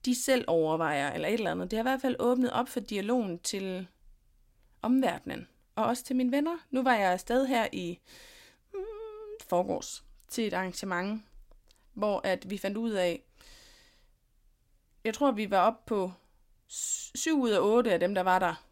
de selv overvejer, eller et eller andet. Det har i hvert fald åbnet op for dialogen til omverdenen, og også til mine venner. Nu var jeg afsted her i mm, forgårs, til et arrangement, hvor at vi fandt ud af, jeg tror, at vi var op på 7 ud af 8 af dem, der var der,